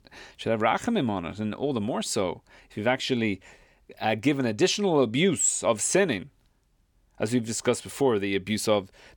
should have rachim on it and all the more so if you've actually uh, given additional abuse of sinning as we've discussed before the abuse of